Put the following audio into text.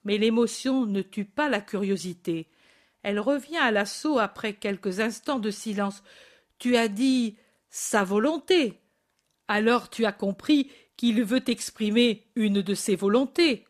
mais l'émotion ne tue pas la curiosité. Elle revient à l'assaut après quelques instants de silence. Tu as dit Sa volonté alors tu as compris qu'il veut t'exprimer une de ses volontés.